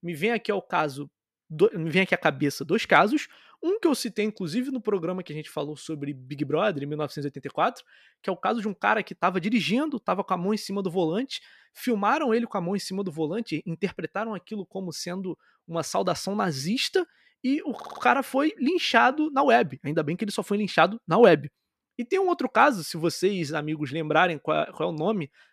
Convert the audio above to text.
Me vem aqui ao caso, me vem aqui à cabeça dois casos. Um que eu citei, inclusive, no programa que a gente falou sobre Big Brother em 1984, que é o caso de um cara que estava dirigindo, estava com a mão em cima do volante. Filmaram ele com a mão em cima do volante, interpretaram aquilo como sendo uma saudação nazista e o cara foi linchado na web ainda bem que ele só foi linchado na web e tem um outro caso se vocês amigos lembrarem qual é, qual é o nome